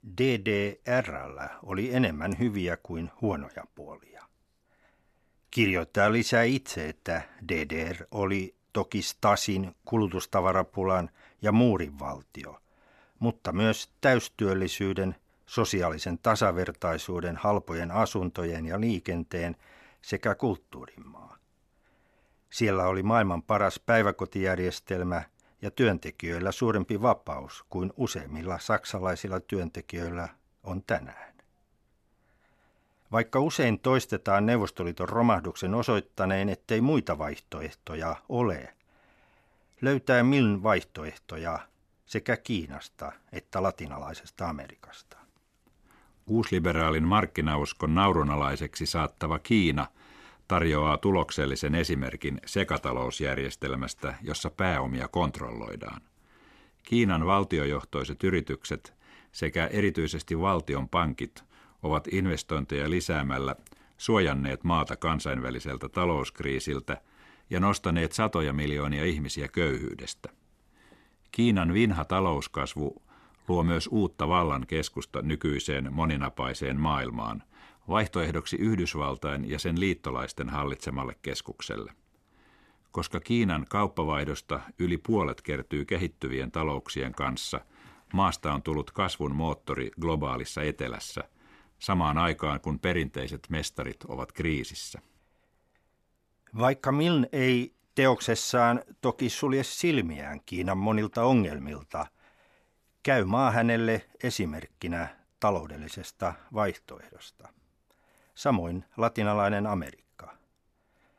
ddr oli enemmän hyviä kuin huonoja puolia. Kirjoittaa lisää itse, että DDR oli toki Stasin, kulutustavarapulan ja muurin valtio, mutta myös täystyöllisyyden, sosiaalisen tasavertaisuuden, halpojen asuntojen ja liikenteen sekä kulttuurimaa. Siellä oli maailman paras päiväkotijärjestelmä, ja työntekijöillä suurempi vapaus kuin useimmilla saksalaisilla työntekijöillä on tänään. Vaikka usein toistetaan Neuvostoliiton romahduksen osoittaneen, ettei muita vaihtoehtoja ole, löytää millain vaihtoehtoja sekä Kiinasta että latinalaisesta Amerikasta. Uusliberaalin markkinauskon naurunalaiseksi saattava Kiina, tarjoaa tuloksellisen esimerkin sekatalousjärjestelmästä, jossa pääomia kontrolloidaan. Kiinan valtiojohtoiset yritykset sekä erityisesti valtion pankit ovat investointeja lisäämällä suojanneet maata kansainväliseltä talouskriisiltä ja nostaneet satoja miljoonia ihmisiä köyhyydestä. Kiinan vinha talouskasvu luo myös uutta vallankeskusta nykyiseen moninapaiseen maailmaan, vaihtoehdoksi Yhdysvaltain ja sen liittolaisten hallitsemalle keskukselle. Koska Kiinan kauppavaihdosta yli puolet kertyy kehittyvien talouksien kanssa, maasta on tullut kasvun moottori globaalissa etelässä, samaan aikaan kun perinteiset mestarit ovat kriisissä. Vaikka Miln ei teoksessaan toki sulje silmiään Kiinan monilta ongelmilta, käy maa hänelle esimerkkinä taloudellisesta vaihtoehdosta. Samoin latinalainen Amerikka.